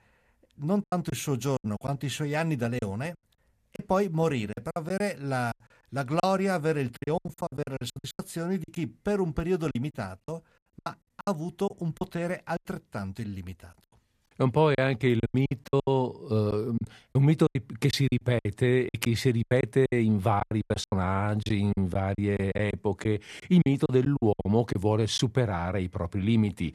non tanto il suo giorno quanto i suoi anni da leone e poi morire per avere la, la gloria, avere il trionfo, avere le soddisfazioni di chi per un periodo limitato, ma... Ha avuto un potere altrettanto illimitato. Un um, poi è anche il mito, uh, un mito ri- che si ripete e che si ripete in vari personaggi, in varie epoche: il mito dell'uomo che vuole superare i propri limiti.